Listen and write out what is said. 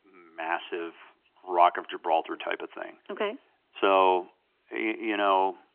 massive rock of Gibraltar type of thing. Okay. So, you know,